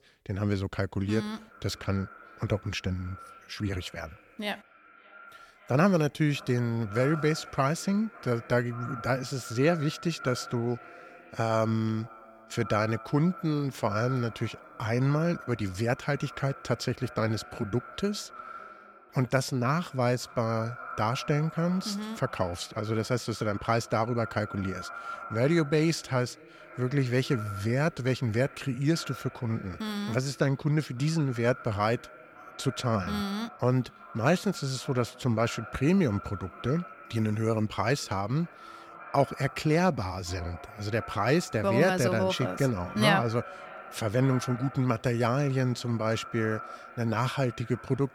den haben wir so kalkuliert, mhm. das kann unter Umständen schwierig werden. Ja. Dann haben wir natürlich den Value-Based Pricing. Da, da, da ist es sehr wichtig, dass du ähm, für deine Kunden vor allem natürlich einmal über die Werthaltigkeit tatsächlich deines Produktes und das nachweisbar darstellen kannst, mhm. verkaufst. Also das heißt, dass du deinen Preis darüber kalkulierst. Value-Based heißt wirklich, welche Wert, welchen Wert kreierst du für Kunden? Mhm. Was ist dein Kunde für diesen Wert bereit zu zahlen? Mhm. Und meistens ist es so, dass zum Beispiel Premium-Produkte, die einen höheren Preis haben, auch erklärbar sind. Also der Preis, der Warum Wert, so der dann schickt. Genau. Ja. Ne? Also Verwendung von guten Materialien, zum Beispiel eine nachhaltige